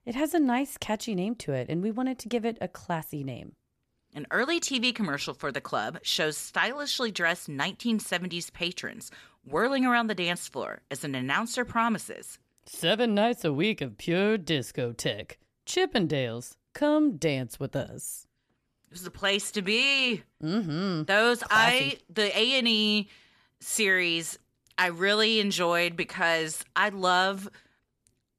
It has a nice catchy name to it and we wanted to give it a classy name. An early TV commercial for the club shows stylishly dressed 1970s patrons whirling around the dance floor as an announcer promises, "7 nights a week of pure discotheque. Chippendale's, come dance with us. It was the place to be." mm mm-hmm. Mhm. Those classy. I the A&E series I really enjoyed because I love